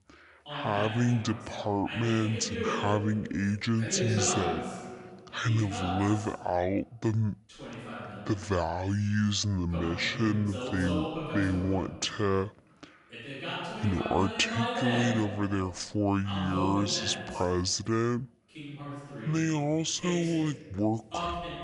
having departments and having agencies that kind of live out the, the values and the mission that they they want to, you know, articulate over their four years as president. And they also like work